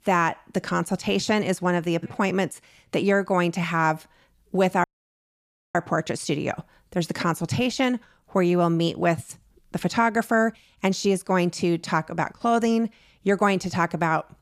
that the consultation is one of the appointments that you're going to have with our portrait studio. There's the consultation where you will meet with the photographer and she is going to talk about clothing. You're going to talk about